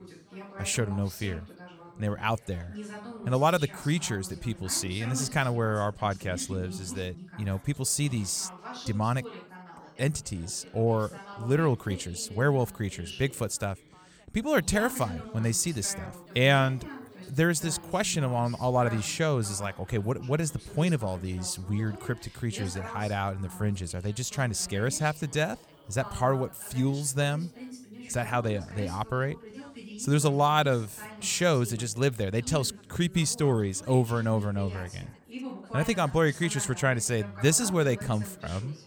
I showed him no fear, and they were out there and a lot of the creatures that people see, and this is kind of where our podcast lives is that you know people see these demonic entities or literal creatures, werewolf creatures, bigfoot stuff. And people are terrified when they see this stuff and there's this question along a lot of these shows is like, okay, what, what is the point of all these weird cryptic creatures that hide out in the fringes? Are they just trying to scare us half to death? Is that part of what fuels them? Is that how they, they operate? So there's a lot of shows that just live there. They tell us creepy stories over and over and over again. And I think on Blurry Creatures, we're trying to say this is where they come from,